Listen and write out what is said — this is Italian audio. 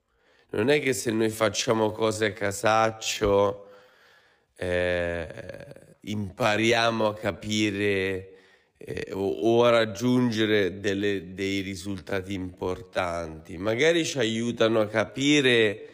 Non è che se noi facciamo cose a casaccio, eh, impariamo a capire eh, o, o a raggiungere delle, dei risultati importanti. Magari ci aiutano a capire